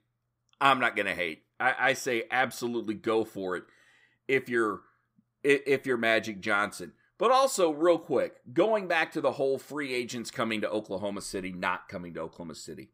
I'm not going to hate. I, I say absolutely go for it if you're, if you're Magic Johnson. But also, real quick, going back to the whole free agents coming to Oklahoma City, not coming to Oklahoma City.